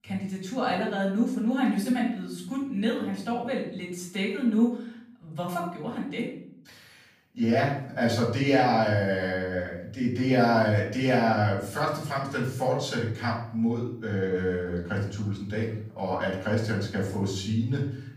kandidatur allerede nu, for nu har han jo simpelthen blevet skudt ned. Han står vel lidt stikket nu. Hvorfor gjorde han det? Ja, altså det er, det, det, er, det er først og fremmest den fortsatte kamp mod øh, Christian Thulesen Dahl, og at Christian skal få sine